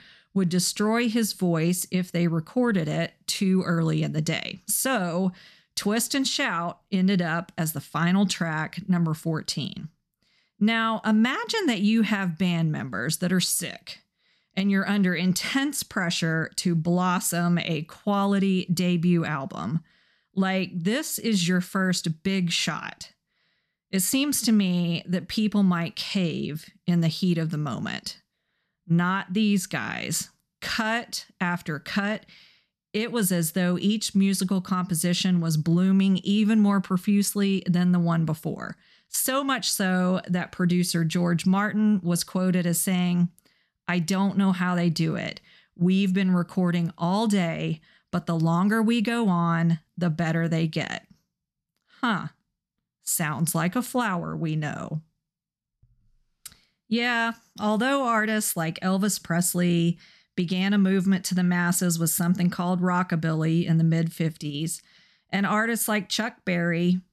would destroy his voice if they recorded it too early in the day. So, Twist and Shout ended up as the final track, number 14. Now, imagine that you have band members that are sick. And you're under intense pressure to blossom a quality debut album. Like, this is your first big shot. It seems to me that people might cave in the heat of the moment. Not these guys. Cut after cut, it was as though each musical composition was blooming even more profusely than the one before. So much so that producer George Martin was quoted as saying, I don't know how they do it. We've been recording all day, but the longer we go on, the better they get. Huh. Sounds like a flower, we know. Yeah, although artists like Elvis Presley began a movement to the masses with something called rockabilly in the mid 50s, and artists like Chuck Berry,